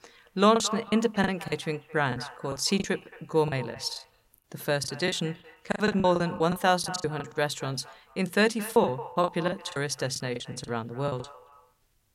launched an independent catering brand called SeaTrip Gourmet List. The first edition covered more than 1,200 restaurants in 34 popular tourist destinations around the world.